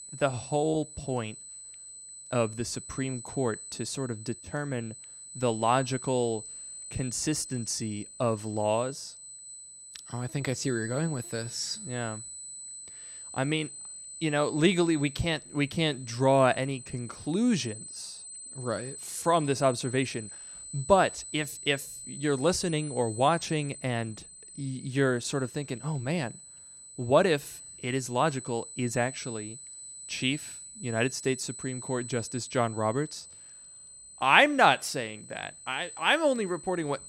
the whole point of the Supreme Court to sort of determine the logical consistency of laws? Oh, I think I see where you're going with this. Yeah. I mean, you know, legally we can't we can't draw any conclusions right from this observation. But if if you're listening or watching and you're sort of thinking, oh man. What if it is logical is actually Chief United States Supreme Court Justice John Roberts? I'm not saying that. I, I'm only reporting what,